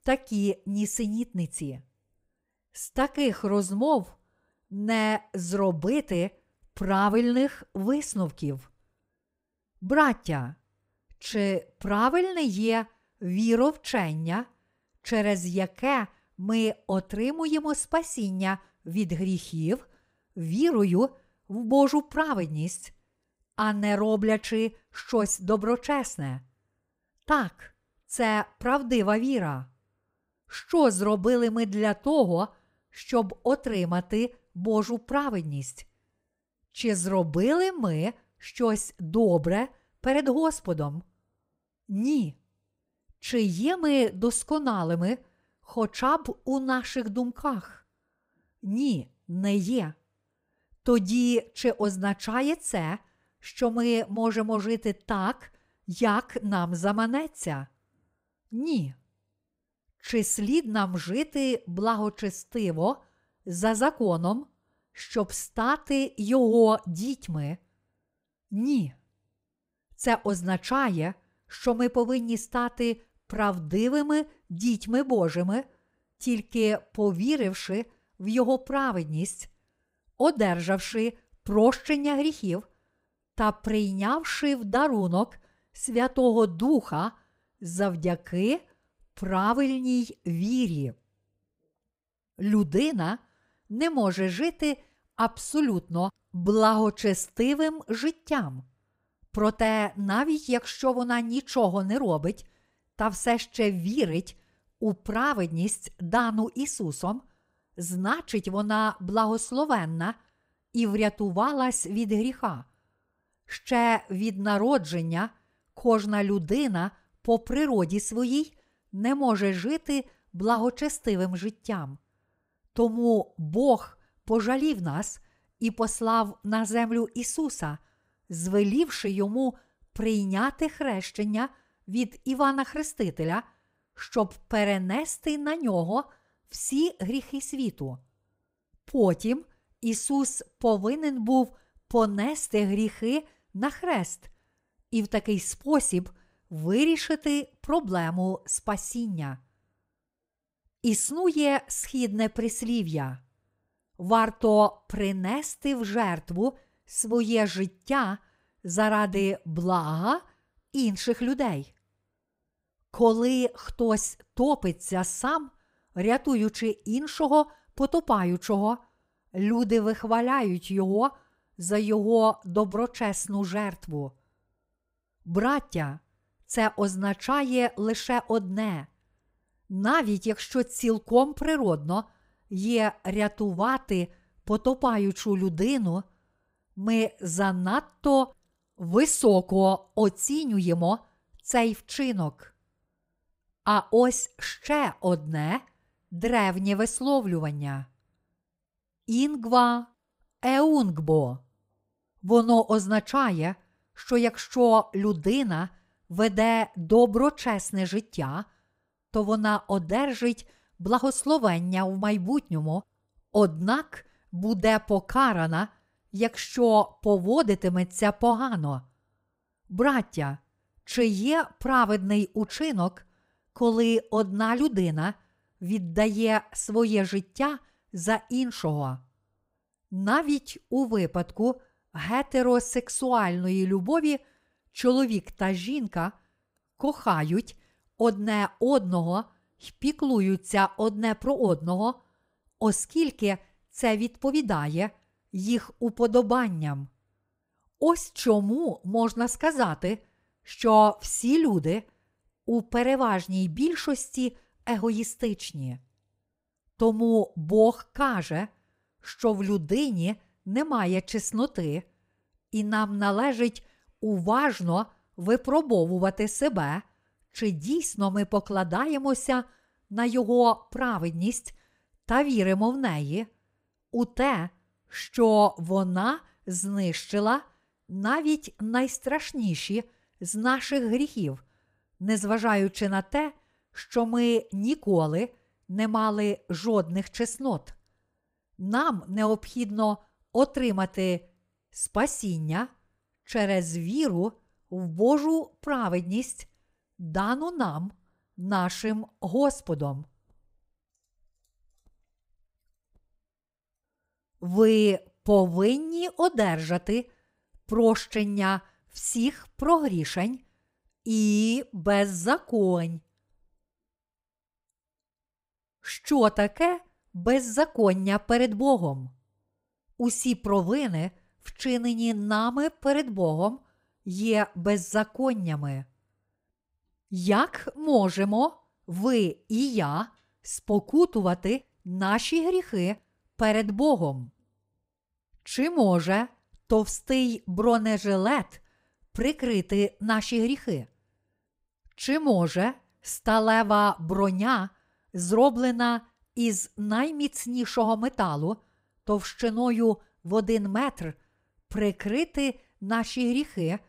такі нісенітниці. З таких розмов не зробити правильних висновків. Браття, чи правильне є? Віровчення, через яке ми отримуємо спасіння від гріхів вірою в Божу праведність, а не роблячи щось доброчесне? Так, це правдива віра. Що зробили ми для того, щоб отримати Божу праведність? Чи зробили ми щось добре перед Господом? Ні. Чи є ми досконалими хоча б у наших думках? Ні, не є. Тоді, чи означає це, що ми можемо жити так, як нам заманеться? Ні. Чи слід нам жити благочестиво за законом, щоб стати його дітьми? Ні. Це означає, що ми повинні стати. Правдивими дітьми Божими, тільки повіривши в його праведність, одержавши прощення гріхів та прийнявши в дарунок Святого Духа завдяки правильній вірі, людина не може жити абсолютно благочестивим життям. Проте, навіть якщо вона нічого не робить. Та все ще вірить у праведність, дану Ісусом, значить, вона благословенна і врятувалась від гріха. Ще від народження кожна людина по природі своїй не може жити благочестивим життям. Тому Бог пожалів нас і послав на землю Ісуса, звелівши йому прийняти хрещення. Від Івана Хрестителя, щоб перенести на нього всі гріхи світу. Потім Ісус повинен був понести гріхи на хрест і в такий спосіб вирішити проблему спасіння. Існує східне прислів'я Варто принести в жертву своє життя заради блага інших людей. Коли хтось топиться сам, рятуючи іншого потопаючого, люди вихваляють його за його доброчесну жертву. Браття це означає лише одне. Навіть якщо цілком природно є рятувати потопаючу людину, ми занадто високо оцінюємо цей вчинок. А ось ще одне древнє висловлювання. Інгва еунгбо. Воно означає, що якщо людина веде доброчесне життя, то вона одержить благословення в майбутньому, однак буде покарана, якщо поводитиметься погано. Браття, чи є праведний учинок? Коли одна людина віддає своє життя за іншого, навіть у випадку гетеросексуальної любові чоловік та жінка кохають одне одного й піклуються одне про одного, оскільки це відповідає їх уподобанням. Ось чому можна сказати, що всі люди. У переважній більшості егоїстичні, тому Бог каже, що в людині немає чесноти, і нам належить уважно випробовувати себе, чи дійсно ми покладаємося на його праведність та віримо в неї, у те, що вона знищила навіть найстрашніші з наших гріхів. Незважаючи на те, що ми ніколи не мали жодних чеснот. Нам необхідно отримати спасіння через віру в Божу праведність, дану нам, нашим Господом. Ви повинні одержати прощення всіх прогрішень. І беззаконь. Що таке беззаконня перед Богом? Усі провини, вчинені нами перед Богом, є беззаконнями. Як можемо, ви і я спокутувати наші гріхи перед Богом? Чи може товстий бронежилет прикрити наші гріхи? Чи може сталева броня, зроблена із найміцнішого металу, товщиною в один метр прикрити наші гріхи